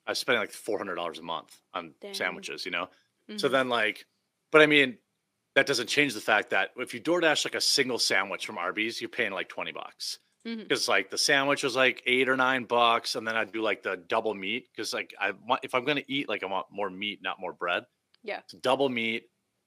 I was spending like four hundred dollars a month on Dang. sandwiches, you know. Mm-hmm. So then like, but I mean, that doesn't change the fact that if you DoorDash like a single sandwich from Arby's, you're paying like twenty bucks because mm-hmm. like the sandwich was like eight or nine bucks, and then I'd do like the double meat because like I if I'm gonna eat like I want more meat, not more bread. Yeah, so double meat,